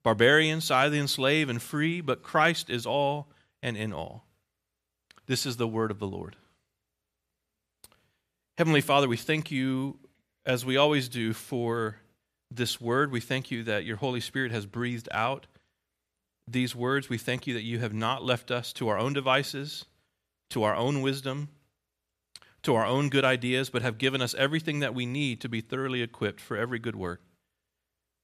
barbarian, Scythian, slave and free, but Christ is all and in all. This is the word of the Lord. Heavenly Father, we thank you as we always do for this word. We thank you that your Holy Spirit has breathed out these words. We thank you that you have not left us to our own devices, to our own wisdom, to our own good ideas, but have given us everything that we need to be thoroughly equipped for every good work.